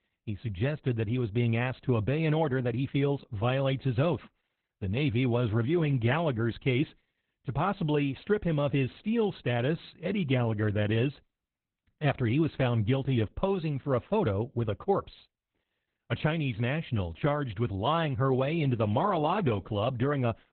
he suggested that he was being asked to obey an order that he feels violates his oath the navy was reviewing gallagher's case to possibly strip him of his steel status eddie gallagher that is after he was found guilty of posing for a photo with a corpse a chinese national charged with lying her way into the mar-a-lago club during a